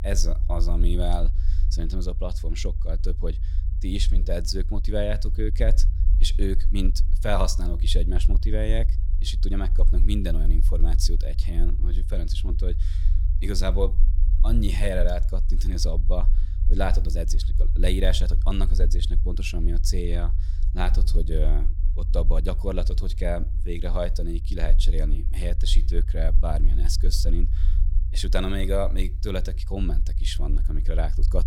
ez az, amivel szerintem ez a platform sokkal több, hogy ti is, mint edzők motiváljátok őket, és ők, mint felhasználók is egymást motiválják, és itt ugye megkapnak minden olyan információt egy helyen, hogy Ferenc is mondta, hogy igazából annyi helyre lehet kattintani az abba, hogy látod az edzésnek a leírását, hogy annak az edzésnek pontosan mi a célja, látod, hogy ott abba a gyakorlatot, hogy kell végrehajtani, ki lehet cserélni helyettesítőkre, bármilyen eszköz szerint, és utána még, a, még tőletek kommentek is vannak, amikre rá tud